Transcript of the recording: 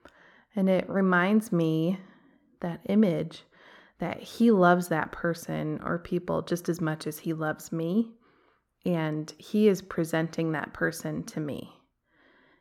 And it reminds me that image that he loves that person or people just as much as he loves me. And he is presenting that person to me.